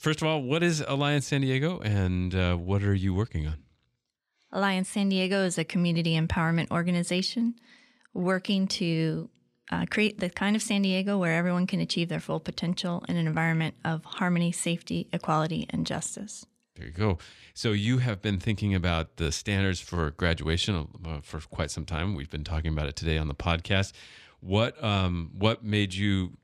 first of all, what is Alliance San Diego and uh, what are you working on? Alliance San Diego is a community empowerment organization working to... Uh, create the kind of San Diego where everyone can achieve their full potential in an environment of harmony, safety, equality, and justice. There you go. So you have been thinking about the standards for graduation uh, for quite some time. We've been talking about it today on the podcast. What um, what made you